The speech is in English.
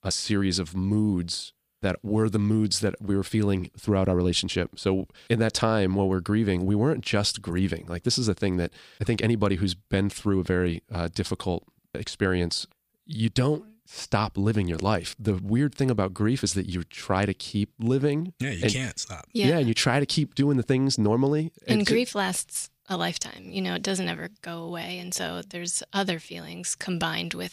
a series of moods that were the moods that we were feeling throughout our relationship. So, in that time while we're grieving, we weren't just grieving. Like, this is a thing that I think anybody who's been through a very uh, difficult experience, you don't stop living your life the weird thing about grief is that you try to keep living yeah you and, can't stop yeah. yeah and you try to keep doing the things normally and, and grief lasts a lifetime, you know, it doesn't ever go away. And so there's other feelings combined